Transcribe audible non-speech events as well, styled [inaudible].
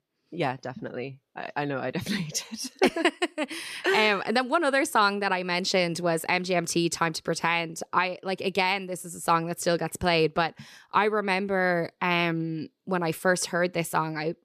Yeah, definitely. I, I know i definitely did [laughs] [laughs] um, and then one other song that i mentioned was mgmt time to pretend i like again this is a song that still gets played but i remember um, when i first heard this song I,